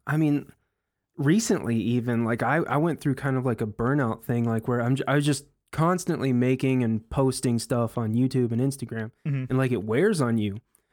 I mean recently even, like I, I went through kind of like a burnout thing, like where I'm j i am was just constantly making and posting stuff on YouTube and Instagram mm-hmm. and like it wears on you.